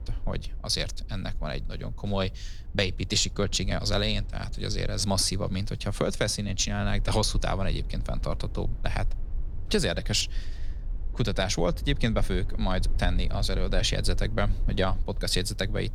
hogy azért ennek van egy nagyon komoly beépítési költsége az elején, tehát hogy azért ez masszívabb, mint hogyha földfelszínén csinálnák, de hosszú távon egyébként fenntartható lehet. Úgyhogy ez érdekes kutatás volt. Egyébként be fogjuk majd tenni az előadási jegyzetekbe, vagy a podcast jegyzetekbe